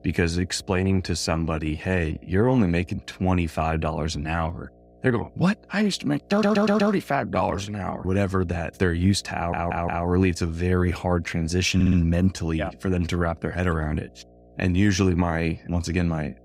because explaining to somebody, hey, you're only making twenty five dollars an hour, they're going, What? I used to make thirty five dollars an hour. Whatever that they're used to hourly, it's a very hard transition mentally yeah. for them to wrap their head around it. And usually my once again my